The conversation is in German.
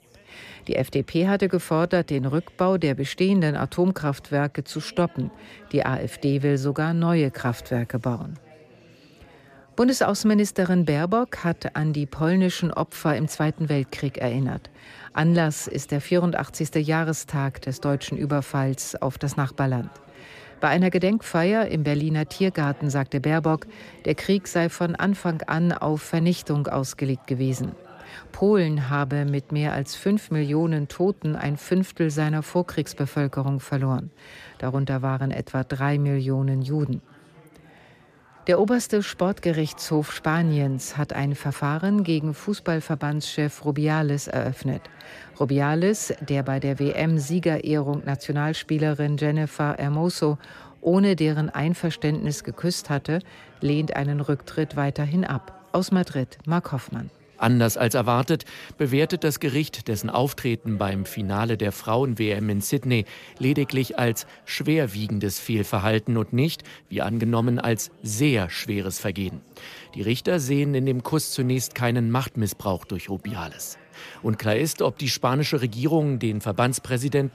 Die FDP hatte gefordert, den Rückbau der bestehenden Atomkraftwerke zu stoppen. Die AfD will sogar neue Kraftwerke bauen. Bundesaußenministerin Baerbock hat an die polnischen Opfer im Zweiten Weltkrieg erinnert. Anlass ist der 84. Jahrestag des deutschen Überfalls auf das Nachbarland. Bei einer Gedenkfeier im Berliner Tiergarten sagte Baerbock, der Krieg sei von Anfang an auf Vernichtung ausgelegt gewesen. Polen habe mit mehr als fünf Millionen Toten ein Fünftel seiner Vorkriegsbevölkerung verloren. Darunter waren etwa drei Millionen Juden. Der Oberste Sportgerichtshof Spaniens hat ein Verfahren gegen Fußballverbandschef Robiales eröffnet. Robiales, der bei der WM-Siegerehrung Nationalspielerin Jennifer Hermoso ohne deren Einverständnis geküsst hatte, lehnt einen Rücktritt weiterhin ab. Aus Madrid, Mark Hoffmann. Anders als erwartet, bewertet das Gericht, dessen Auftreten beim Finale der Frauen WM in Sydney, lediglich als schwerwiegendes Fehlverhalten und nicht, wie angenommen, als sehr schweres Vergehen. Die Richter sehen in dem Kuss zunächst keinen Machtmissbrauch durch Rubiales. Und klar ist, ob die spanische Regierung den